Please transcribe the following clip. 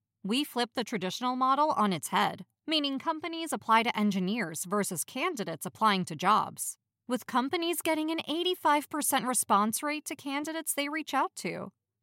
We flip the traditional model on its head, meaning companies apply to engineers versus candidates applying to jobs, with companies getting an 85% response rate to candidates they reach out to.